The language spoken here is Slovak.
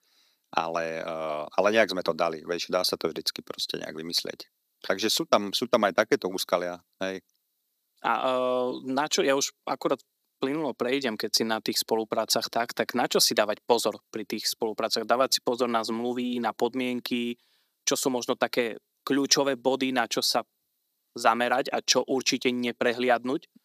Ale, ale nejak sme to dali. Veď, dá sa to vždycky proste nejak vymyslieť. Takže sú tam, sú tam aj takéto úskalia. Hej. A uh, na čo, ja už akurát plynulo prejdem, keď si na tých spoluprácach tak, tak na čo si dávať pozor pri tých spoluprácach? Dávať si pozor na zmluvy na podmienky? Čo sú možno také kľúčové body, na čo sa zamerať a čo určite neprehliadnúť?